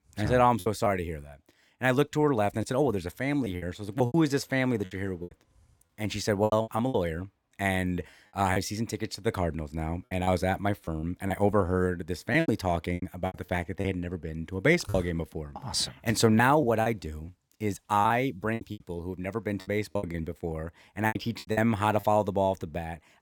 I said, Oh, I'm so sorry to hear that. And I looked to her left and I said, oh, well, there's a family here. So I was like, well, who is this family that you're here with? And she said, well, I'm a lawyer and uh, I have season tickets to the Cardinals now. And I was at my firm and I overheard this family talking about the fact that they had never been to a baseball game before. Awesome. And so now what I do is I bring people who have never been to baseball game before and I teach them how to follow the ball off the bat.